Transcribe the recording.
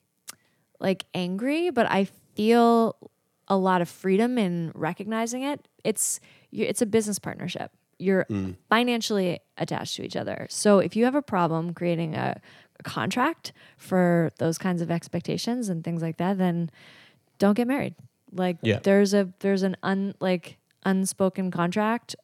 like angry, but I feel a lot of freedom in recognizing it. It's it's a business partnership. You're mm. financially attached to each other. So if you have a problem creating a, a contract for those kinds of expectations and things like that, then don't get married. Like yeah. there's a there's an un like. Unspoken contract,